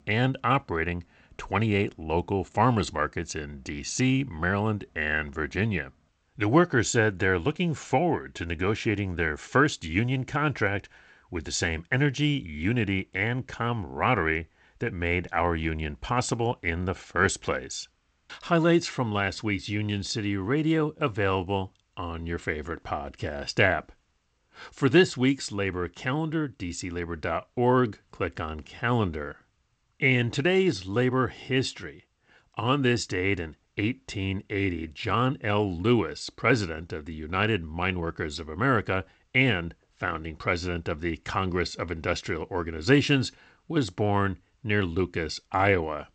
and operating 28 local farmers markets in D.C., Maryland, and Virginia. The workers said they're looking forward to negotiating their first union contract with the same energy, unity, and camaraderie that made our union possible in the first place. Highlights from last week's Union City Radio available on your favorite podcast app. For this week's labor calendar, dclabor.org, click on Calendar. And today's labor history. On this date in 1880, John L. Lewis, president of the United Mine Workers of America and founding president of the Congress of Industrial Organizations, was born near Lucas, Iowa.